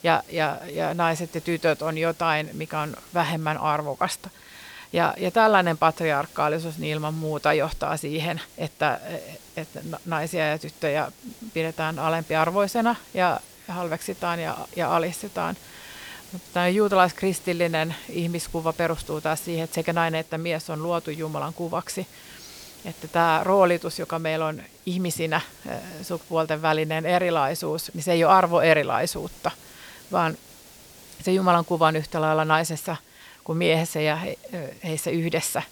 ja, ja, ja naiset ja tytöt on jotain, mikä on vähemmän arvokasta. Ja, ja tällainen patriarkkaalisuus niin ilman muuta johtaa siihen, että, että naisia ja tyttöjä pidetään alempiarvoisena ja halveksitaan ja, ja alistetaan. Mutta tämä juutalaiskristillinen ihmiskuva perustuu taas siihen, että sekä nainen että mies on luotu Jumalan kuvaksi. Että tämä roolitus, joka meillä on ihmisinä sukupuolten välinen erilaisuus, niin se ei ole arvoerilaisuutta, vaan se Jumalan kuva on yhtä lailla naisessa kuin miehessä ja heissä yhdessä.